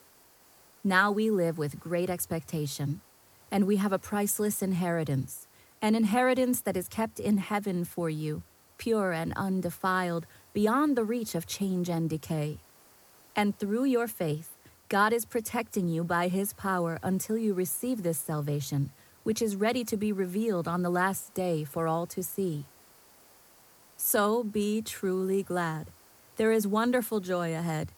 Now we live with great expectation, and we have a priceless inheritance, an inheritance that is kept in heaven for you, pure and undefiled, beyond the reach of change and decay. And through your faith, God is protecting you by his power until you receive this salvation, which is ready to be revealed on the last day for all to see. So be truly glad. There is wonderful joy ahead,